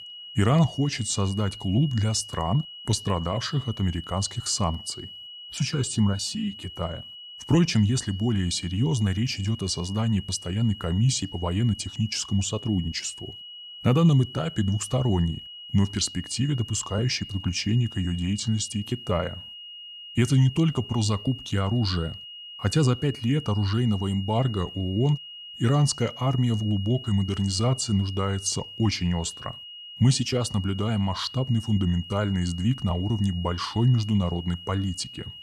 Иран хочет создать клуб для стран, пострадавших от американских санкций. С участием России и Китая. Впрочем, если более серьезно, речь идет о создании постоянной комиссии по военно-техническому сотрудничеству. На данном этапе двухсторонний, но в перспективе допускающей подключение к ее деятельности и Китая. И это не только про закупки оружия, хотя за пять лет оружейного эмбарго у ООН, иранская армия в глубокой модернизации нуждается очень остро. Мы сейчас наблюдаем масштабный фундаментальный сдвиг на уровне большой международной политики.